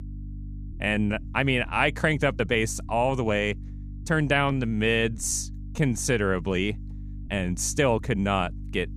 Uh. And I mean, I cranked up the bass all the way, turned down the mids considerably, and still could not. Get